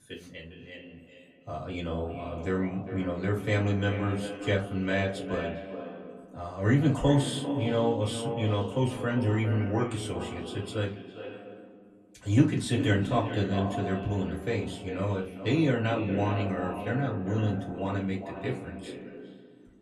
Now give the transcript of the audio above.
and, and, and uh, you know, uh, their, you know, their family members, Jeff and Matt's, but uh, or even close, you know, as, you know, close friends or even work associates. It's like. You can sit there and talk to them to their blue in the face, you know, if they are not wanting or if they're not willing to want to make the difference.